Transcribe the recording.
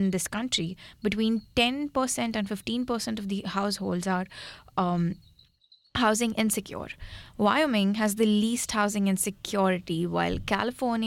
this country, between 10% and 15% of the households are um, housing insecure. Wyoming has the least housing insecurity, while